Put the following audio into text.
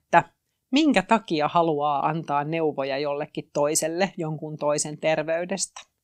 minkä takia haluaa antaa neuvoja jollekin toiselle jonkun toisen terveydestä.